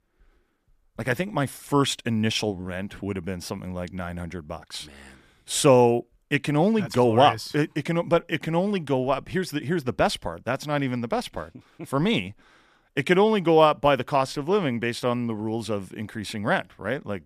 like I think my first initial rent would have been something like nine hundred bucks. Man. So. It can only That's go hilarious. up. It, it can but it can only go up. Here's the here's the best part. That's not even the best part for me. It could only go up by the cost of living based on the rules of increasing rent, right?